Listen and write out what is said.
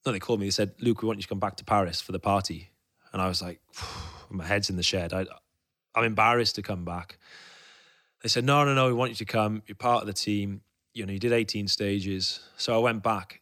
No, they called me. They said, Luke, we want you to come back to Paris for the party. And I was like, Phew. My head's in the shed. I, I'm embarrassed to come back. They said, "No, no, no. We want you to come. You're part of the team. You know, you did 18 stages." So I went back.